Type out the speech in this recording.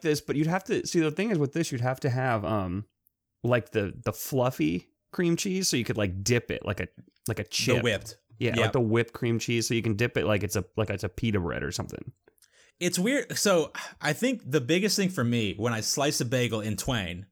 this, but you'd have to See the thing is with this, you'd have to have um like the, the fluffy cream cheese, so you could like dip it like a like a chip. The whipped, yeah, yep. like the whipped cream cheese, so you can dip it like it's a like it's a pita bread or something. It's weird. So I think the biggest thing for me when I slice a bagel in twain